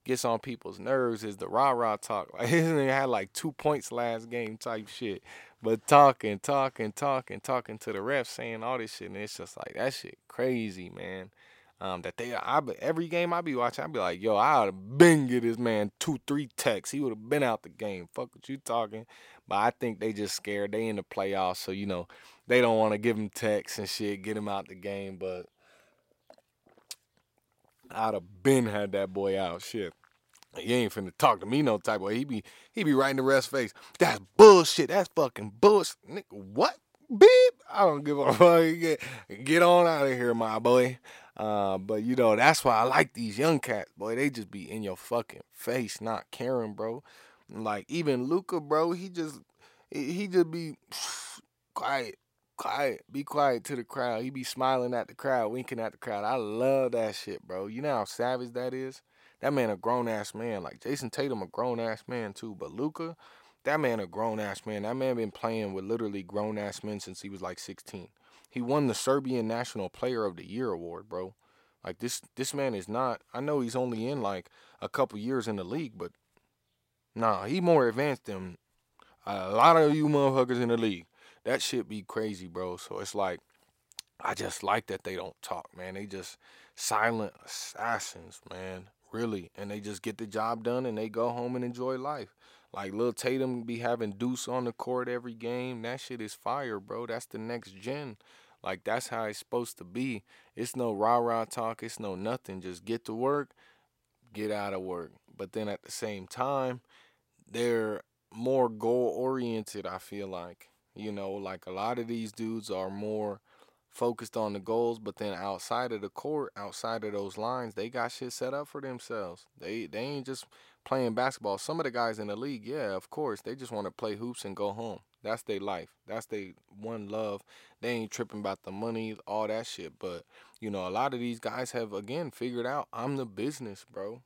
gets on people's nerves is the rah-rah talk. He had, like, two points last game type shit. But talking, talking, talking, talking to the ref, saying all this shit, and it's just like, that shit crazy, man. Um, that they I, every game I be watching, i be like, yo, I oughta been get this man two, three texts. He would have been out the game. Fuck what you talking. But I think they just scared they in the playoffs, so you know, they don't wanna give him text and shit, get him out the game, but I'd have been had that boy out, shit. He ain't finna talk to me no type of way. He be he be right in the rest face. That's bullshit, that's fucking bullshit nick what, Beep I don't give a fuck. Get, get on out of here, my boy. Uh, but you know that's why I like these young cats, boy. They just be in your fucking face, not caring, bro. Like even Luca, bro. He just he just be pff, quiet, quiet. Be quiet to the crowd. He be smiling at the crowd, winking at the crowd. I love that shit, bro. You know how savage that is. That man a grown ass man. Like Jason Tatum, a grown ass man too. But Luca, that man a grown ass man. That man been playing with literally grown ass men since he was like sixteen. He won the Serbian National Player of the Year award, bro. Like this, this man is not. I know he's only in like a couple years in the league, but nah, he more advanced than a lot of you motherfuckers in the league. That shit be crazy, bro. So it's like, I just like that they don't talk, man. They just silent assassins, man. Really, and they just get the job done and they go home and enjoy life. Like little Tatum be having Deuce on the court every game. That shit is fire, bro. That's the next gen. Like that's how it's supposed to be. It's no rah rah talk. It's no nothing. Just get to work, get out of work. But then at the same time, they're more goal oriented. I feel like you know, like a lot of these dudes are more focused on the goals but then outside of the court, outside of those lines, they got shit set up for themselves. They they ain't just playing basketball. Some of the guys in the league, yeah, of course, they just want to play hoops and go home. That's their life. That's their one love. They ain't tripping about the money, all that shit, but you know, a lot of these guys have again figured out I'm the business, bro.